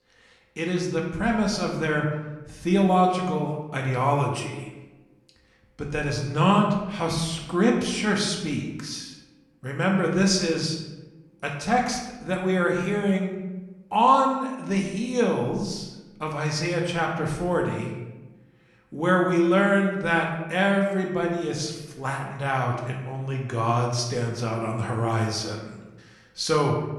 It is the premise of their theological ideology. But that is not how scripture speaks. Remember, this is a text that we are hearing on the heels of Isaiah chapter 40, where we learned that everybody is flattened out and only God stands out on the horizon. So